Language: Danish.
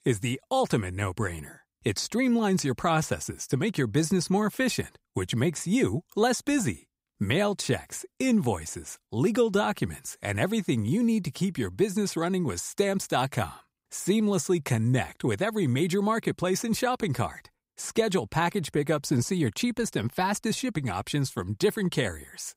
is the ultimate no brainer. It streamlines your processes to make your business more efficient, which makes you less busy. Mail checks, invoices, legal documents, and everything you need to keep your business running with Stamps.com seamlessly connect with every major marketplace and shopping cart. Schedule package pickups and see your cheapest and fastest shipping options from different carriers.